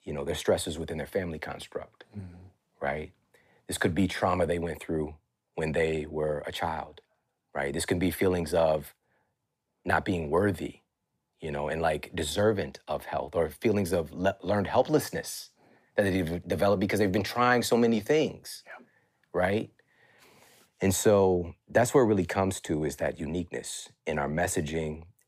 you know, their stresses within their family construct, mm-hmm. right? This could be trauma they went through when they were a child, right? This could be feelings of not being worthy, you know, and like deserving of health or feelings of le- learned helplessness that they've developed because they've been trying so many things, yeah. right? And so that's where it really comes to—is that uniqueness in our messaging,